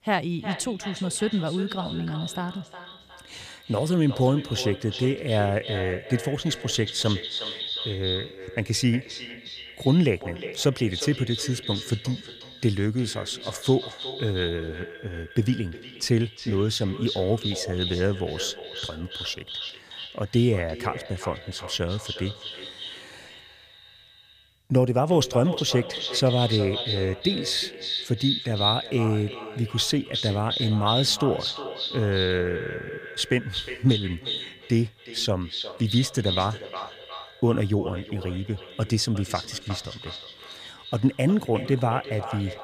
her i, i 2017, hvor udgravningerne startede? Northern Emporium-projektet, det er, øh, det er et forskningsprojekt, som øh, man kan sige, grundlæggende så blev det til på det tidspunkt, fordi det lykkedes os at få Øh, bevilling til noget, som i årvis havde været vores drømmeprojekt. Og det er Carlsbergfonden, som sørger for det. Når det var vores drømmeprojekt, så var det øh, dels, fordi der var, øh, vi kunne se, at der var en meget stort øh, spænd mellem det, som vi vidste, der var under jorden i Ribe, og det, som vi faktisk vidste om det. Og den anden grund, det var, at vi